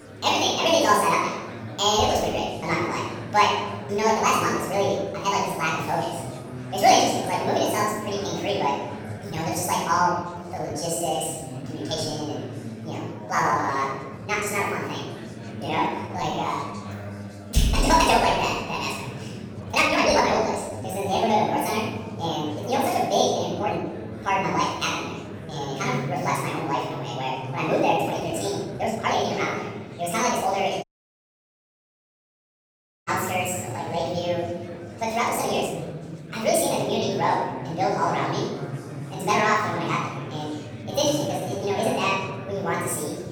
Everything, everything's all set up now. And it looks pretty great, I'm not going to lie. But you know like the last month, it's really I've had like this lack of focus. It's really interesting cuz like the moving itself was pretty pain-free, but you know there's just like all the logistics and communication and you know, blah blah blah. Not just not a fun thing, you know? Like uh I, don't, I don't like that, that aspect. and I, you know I really loved my old place. It was in the neighborhood of North Center and it you know it's such a big and important part of my life happened there and it kind of reflects my own life in a way where when I moved there in 2013, there was hardly anything around there. It was kind of like this older industrial outskirts of like Lakeview. but throughout those seven years, I've really seen the community grow and build all around me, and it's better off than when I got there. And it's interesting because, it, you know, isn't that what you want to see?